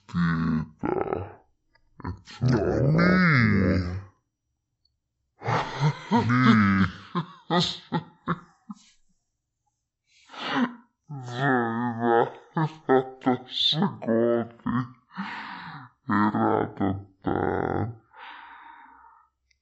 tietää, että se on no, oratuomi. niin. niin. Se on hyvä, hyvä tässä kohti herätä tämän,